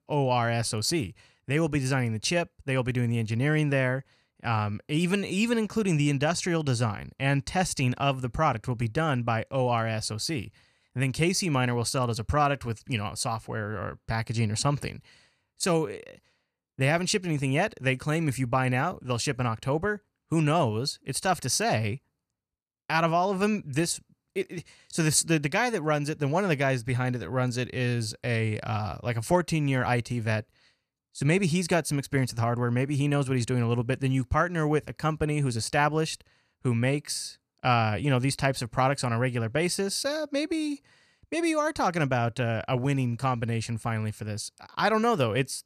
ORSOC. They will be designing the chip, they will be doing the engineering there. Um, even, even including the industrial design and testing of the product will be done by ORSOC. And then KC Miner will sell it as a product with you know software or packaging or something. So they haven't shipped anything yet. They claim if you buy now, they'll ship in October. Who knows? It's tough to say. Out of all of them, this. It, it, so this, the, the guy that runs it, then one of the guys behind it that runs it is a uh, like a fourteen year IT vet. So maybe he's got some experience with hardware. Maybe he knows what he's doing a little bit. Then you partner with a company who's established, who makes, uh, you know, these types of products on a regular basis. Uh, maybe, maybe you are talking about uh, a winning combination. Finally, for this, I don't know though. It's